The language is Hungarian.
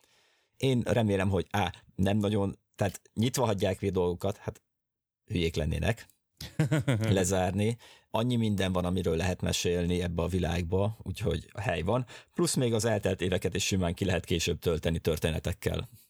Én remélem, hogy á, nem nagyon, tehát nyitva hagyják mi dolgokat, hát hülyék lennének lezárni. Annyi minden van, amiről lehet mesélni ebbe a világba, úgyhogy hely van. Plusz még az eltelt éveket is simán ki lehet később tölteni történetekkel.